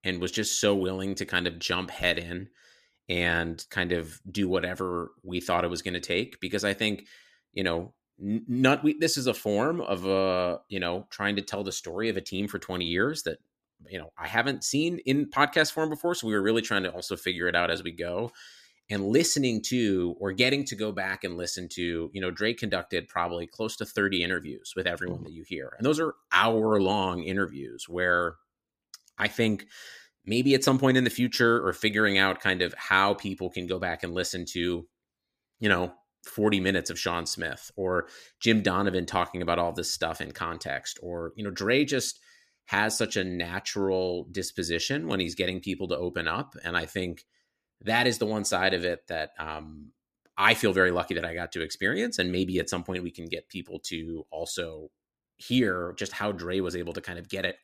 and was just so willing to kind of jump head in and kind of do whatever we thought it was going to take. Because I think, you know, not we, this is a form of uh, you know trying to tell the story of a team for twenty years that you know I haven't seen in podcast form before. So we were really trying to also figure it out as we go. And listening to or getting to go back and listen to, you know, Dre conducted probably close to 30 interviews with everyone mm-hmm. that you hear. And those are hour long interviews where I think maybe at some point in the future or figuring out kind of how people can go back and listen to, you know, 40 minutes of Sean Smith or Jim Donovan talking about all this stuff in context or, you know, Dre just has such a natural disposition when he's getting people to open up. And I think. That is the one side of it that um, I feel very lucky that I got to experience. And maybe at some point we can get people to also hear just how Dre was able to kind of get at